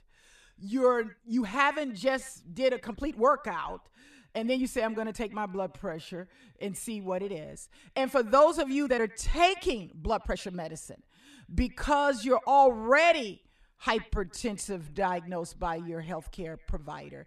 you're you haven't just did a complete workout. And then you say, I'm gonna take my blood pressure and see what it is. And for those of you that are taking blood pressure medicine, because you're already hypertensive diagnosed by your healthcare provider,